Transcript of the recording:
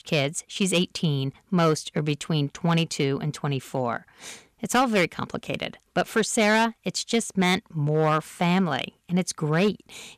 kids. She's 18. Most are between 22 and 24 it's all very complicated but for sarah it's just meant more family and it's great